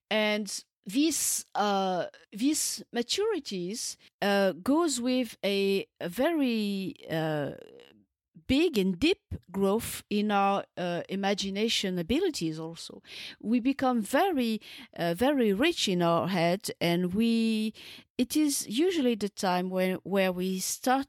and this uh this maturities uh goes with a, a very uh big and deep growth in our uh, imagination abilities also we become very uh, very rich in our head and we it is usually the time when where we start